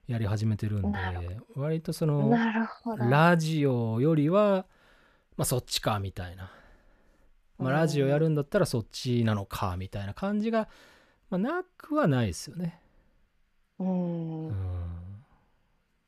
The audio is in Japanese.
やり始めてるんで割とそのラジオよりはまあそっちかみたいなまあラジオやるんだったらそっちなのかみたいな感じがまあなくはないですよね